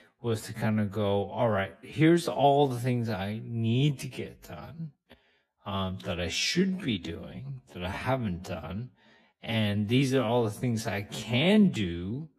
was to kind of go, all right, here's all the things I need to get done um, that I should be doing that I haven't done. And these are all the things I can do